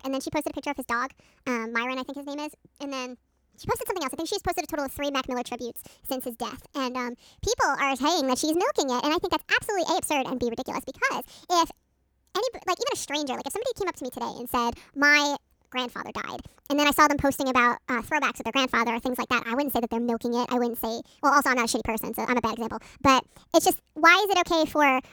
and then she posted a picture of his dog um, myron i think his name is and then she posted something else i think she's posted a total of three mac miller tributes since his death and um, people are saying that she's milking it and i think that's absolutely a absurd and be ridiculous because if any like even a stranger like if somebody came up to me today and said my grandfather died and then I saw them posting about uh, throwbacks with their grandfather or things like that. I wouldn't say that they're milking it. I wouldn't say, well, also, I'm not a shitty person, so I'm a bad example. But it's just, why is it okay for